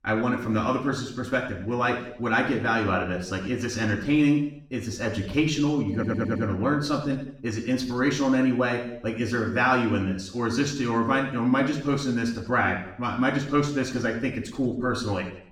I want it from the other person's perspective. Will I, would I get value out of this? Like, is this entertaining? Is this educational? You're going to learn something. Is it inspirational in any way? Like, is there a value in this? Or is this, to, or, if I, or am I just posting this to brag? Or am I, am I just posting this because I think it's cool personally?